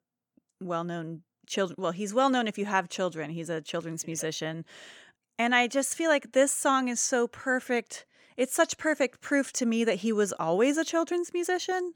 well-known children. Well, he's well-known if you have children. He's a children's yeah. musician, and I just feel like this song is so perfect. It's such perfect proof to me that he was always a children's musician.